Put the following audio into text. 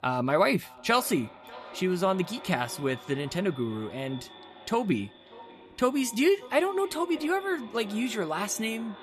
my wife Chelsea, she was on the GeekCast with the Nintendo Guru and Toby. Toby's dude. Do I don't know Toby. Do you ever like use your last name?